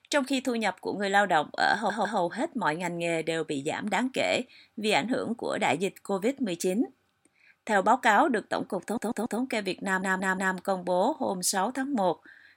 trong khi thu nhập của người lao động ở hầu hết mọi ngành nghề đều bị giảm đáng kể vì ảnh hưởng của đại dịch COVID-19. Theo báo cáo được Tổng cục Thống kê Việt Nam công bố hôm 6 tháng 1,